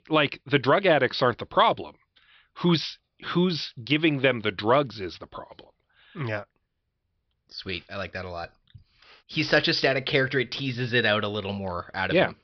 like the drug addicts aren't the problem, who's who's giving them the drugs is the problem. Yeah. Sweet, I like that a lot. He's such a static character; it teases it out a little more out of yeah.